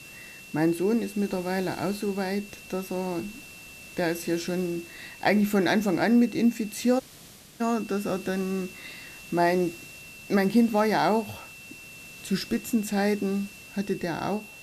Mein Sohn ist mittlerweile auch so weit, dass er, der ist ja schon eigentlich von Anfang an mit infiziert mir, dass er dann, mein, mein Kind war ja auch zu Spitzenzeiten, hatte der auch